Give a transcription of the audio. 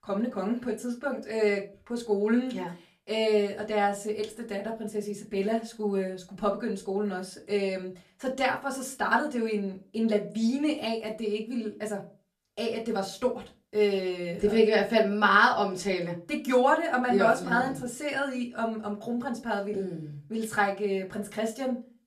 kommende konge på et tidspunkt, øh, på skolen. Ja. Øh, og deres ældste datter, prinsesse Isabella, skulle, øh, skulle påbegynde skolen også. Øh, så derfor så startede det jo en, en lavine af, at det ikke ville... Altså, af, at det var stort. Øh, det fik i hvert fald meget omtale. Det gjorde det, og man I var også det. meget interesseret i, om, om kronprinsparet ville, mm. ville trække prins Christian